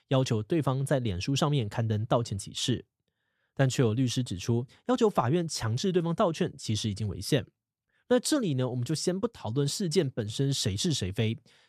要求对方在脸书上面刊登道歉启事。但却有律师指出，要求法院强制对方道歉，其实已经违宪。那这里呢，我们就先不讨论事件本身谁是谁非